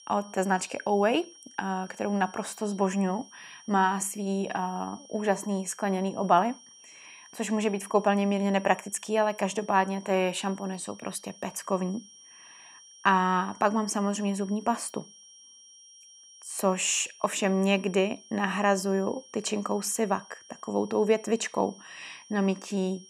od značky Oway, kterou naprosto zbožňu má svý úžasný skleněný obaly což může být v koupelně mírně nepraktický, ale každopádně ty šampony jsou prostě peckovní. A pak mám samozřejmě zubní pastu, což ovšem někdy nahrazuju tyčinkou sivak, takovou tou větvičkou na mytí